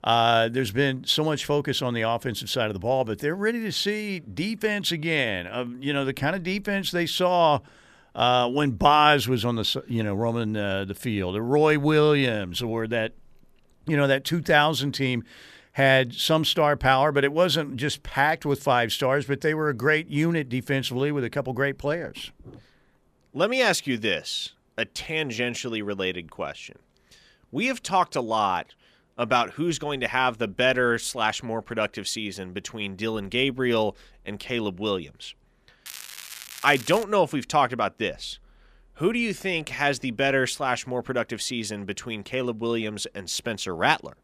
Uh, there's been so much focus on the offensive side of the ball, but they're ready to see defense again. Of, you know, the kind of defense they saw uh, when Boz was on the, you know, roaming uh, the field or Roy Williams or that, you know, that 2000 team had some star power but it wasn't just packed with five stars but they were a great unit defensively with a couple great players let me ask you this a tangentially related question we have talked a lot about who's going to have the better slash more productive season between dylan gabriel and caleb williams i don't know if we've talked about this who do you think has the better slash more productive season between caleb williams and spencer rattler